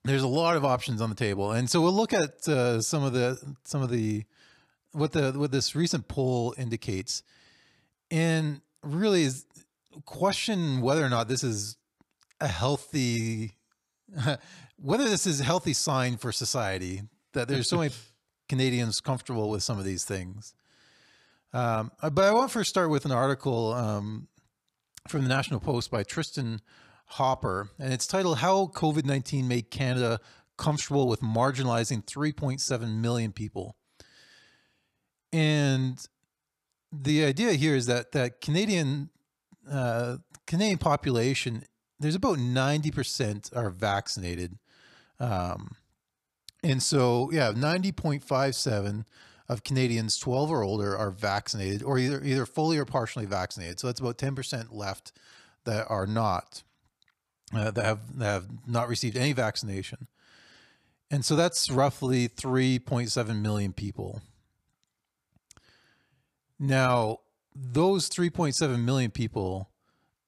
There's a lot of options on the table, and so we'll look at uh, some of the some of the what the what this recent poll indicates, and really is question whether or not this is a healthy, whether this is a healthy sign for society that there's so many Canadians comfortable with some of these things. Um, But I want to first start with an article um, from the National Post by Tristan. Hopper, and it's titled "How COVID nineteen made Canada comfortable with marginalizing three point seven million people." And the idea here is that that Canadian uh, Canadian population, there's about ninety percent are vaccinated, um, and so yeah, ninety point five seven of Canadians twelve or older are vaccinated, or either either fully or partially vaccinated. So that's about ten percent left that are not. Uh, that, have, that have not received any vaccination and so that's roughly 3.7 million people now those 3.7 million people